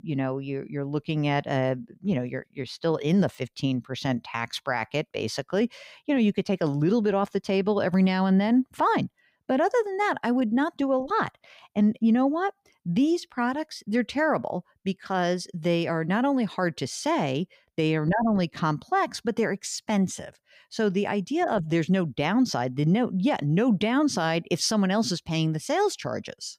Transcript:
you know you're, you're looking at a you know you you're still in the fifteen percent tax bracket basically. You know, you could take a little bit off the table every now and then. Fine but other than that i would not do a lot and you know what these products they're terrible because they are not only hard to say they are not only complex but they're expensive so the idea of there's no downside the no yeah no downside if someone else is paying the sales charges